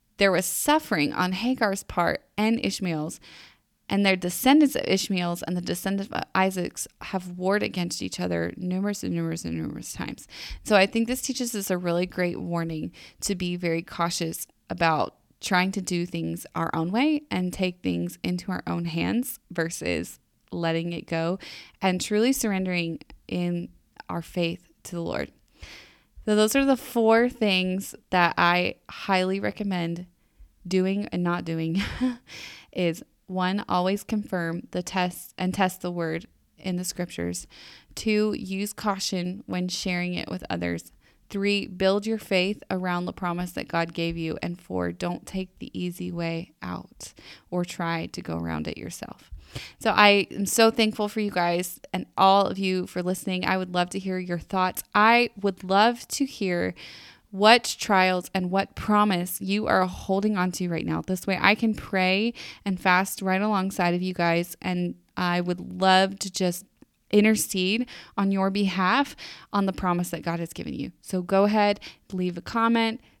there was suffering on Hagar's part and Ishmael's. And their descendants of Ishmael's and the descendants of Isaac's have warred against each other numerous and numerous and numerous times. So I think this teaches us a really great warning to be very cautious about trying to do things our own way and take things into our own hands versus letting it go and truly surrendering in our faith to the Lord. So those are the four things that I highly recommend doing and not doing is one, always confirm the test and test the word in the scriptures. Two, use caution when sharing it with others. Three, build your faith around the promise that God gave you. And four, don't take the easy way out or try to go around it yourself. So I am so thankful for you guys and all of you for listening. I would love to hear your thoughts. I would love to hear what trials and what promise you are holding on to right now. This way, I can pray and fast right alongside of you guys and I would love to just intercede on your behalf on the promise that God has given you. So go ahead, leave a comment,